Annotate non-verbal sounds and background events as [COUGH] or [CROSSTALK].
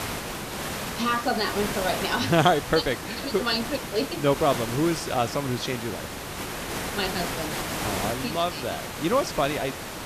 Pass on that one for right now. [LAUGHS] All right, perfect. [LAUGHS] to who, mind quickly. [LAUGHS] no problem. Who is uh, someone who's changed your life? My husband. Oh, I He's love amazing. that. You know what's funny? I